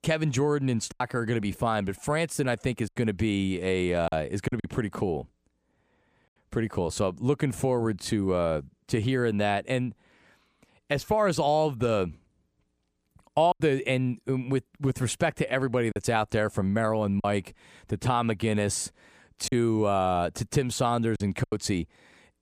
kevin jordan and stocker are going to be fine but franston i think is going to be a uh, is going to be pretty cool pretty cool so i'm looking forward to uh, to hearing that and as far as all of the all of the and with with respect to everybody that's out there from merrill and mike to tom mcguinness to uh, to Tim Saunders and Coetzee,